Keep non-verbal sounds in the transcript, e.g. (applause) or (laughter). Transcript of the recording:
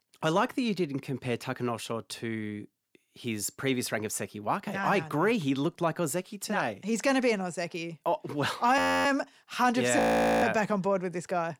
I like that you didn't compare Takanosho to his previous rank of sekiwake. No, I no, agree. No. He looked like ozeki today. No, he's going to be an ozeki. Oh, well. (laughs) I am 100% yeah. back on board with this guy.